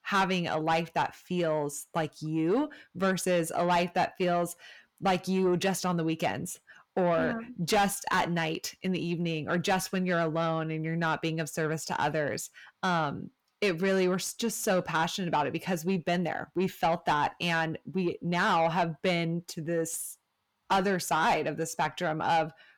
Having a life that feels like you versus a life that feels like you just on the weekends or yeah. just at night in the evening or just when you're alone and you're not being of service to others. Um, it really, we're just so passionate about it because we've been there. We felt that. And we now have been to this other side of the spectrum of